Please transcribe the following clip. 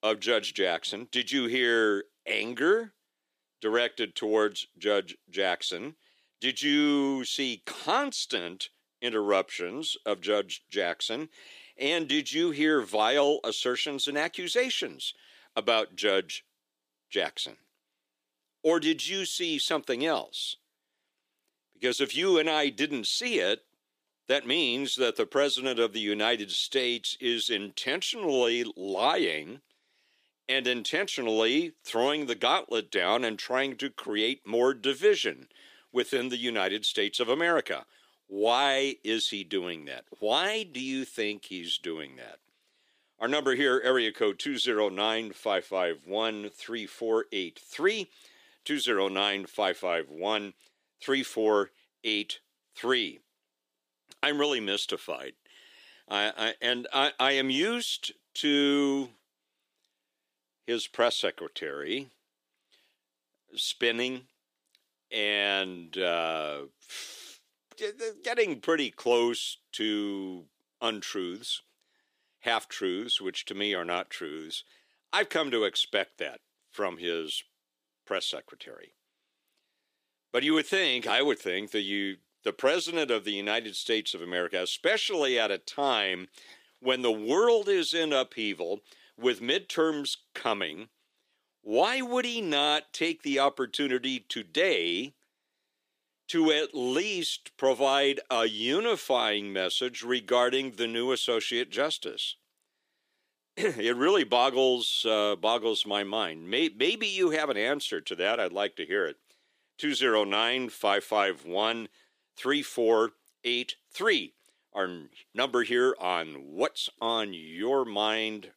of Judge Jackson? Did you hear anger directed towards Judge Jackson? Did you see constant interruptions of Judge Jackson, and did you hear vile assertions and accusations about Judge? Jackson? Or did you see something else? Because if you and I didn't see it, that means that the President of the United States is intentionally lying and intentionally throwing the gauntlet down and trying to create more division within the United States of America. Why is he doing that? Why do you think he's doing that? Our number here, area code 209 3483 209 3483 I'm really mystified. I, I And I, I am used to his press secretary spinning and uh, getting pretty close to untruths half truths which to me are not truths i've come to expect that from his press secretary but you would think i would think that you the president of the united states of america especially at a time when the world is in upheaval with midterms coming why would he not take the opportunity today to at least provide a unifying message regarding the new Associate Justice? it really boggles, uh, boggles my mind. Maybe you have an answer to that. I'd like to hear it. 209 551 3483, our number here on What's On Your Mind